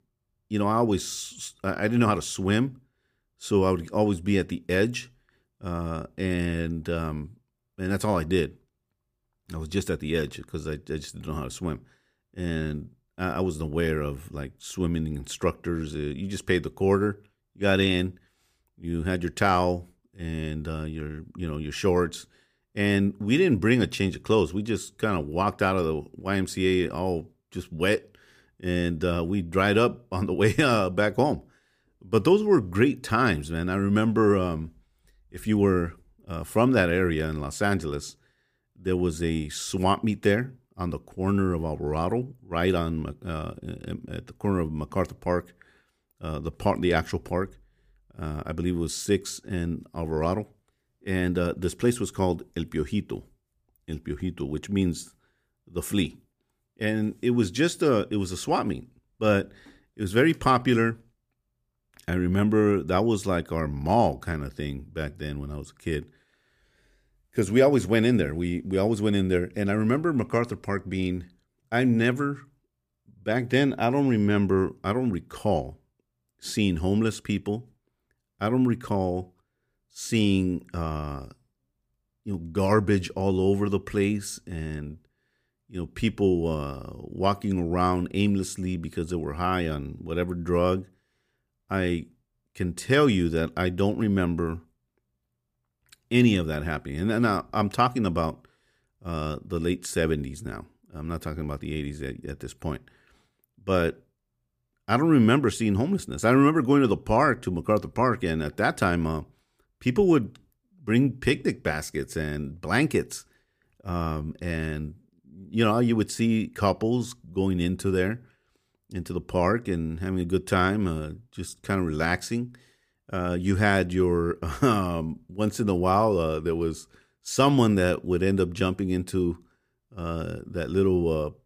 um, you know I always I didn't know how to swim, so I would always be at the edge. Uh, and um, and that's all I did. I was just at the edge because I, I just didn't know how to swim, and I, I wasn't aware of like swimming instructors. You just paid the quarter, you got in, you had your towel, and uh, your you know, your shorts. And we didn't bring a change of clothes, we just kind of walked out of the YMCA all just wet, and uh, we dried up on the way uh, back home. But those were great times, man. I remember, um if you were uh, from that area in Los Angeles, there was a swamp meet there on the corner of Alvarado, right on uh, at the corner of MacArthur Park, uh, the park, the actual park. Uh, I believe it was six in Alvarado, and uh, this place was called El Piojito, El Piojito, which means the flea, and it was just a it was a swap meet, but it was very popular. I remember that was like our mall kind of thing back then when I was a kid, because we always went in there. We, we always went in there, and I remember MacArthur Park being. I never, back then, I don't remember. I don't recall seeing homeless people. I don't recall seeing, uh, you know, garbage all over the place, and you know, people uh, walking around aimlessly because they were high on whatever drug. I can tell you that I don't remember any of that happening, and, and I, I'm talking about uh, the late '70s now. I'm not talking about the '80s at, at this point, but I don't remember seeing homelessness. I remember going to the park, to MacArthur Park, and at that time, uh, people would bring picnic baskets and blankets, um, and you know, you would see couples going into there. Into the park and having a good time, uh, just kind of relaxing. Uh, you had your um, once in a while. Uh, there was someone that would end up jumping into uh, that little uh,